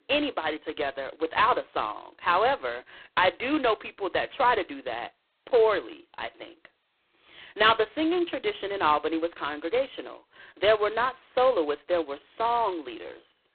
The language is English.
anybody together without a song. However, I do know people that try to do that poorly, I think. Now the singing tradition in Albany was congregational. There were not soloists. There were song leaders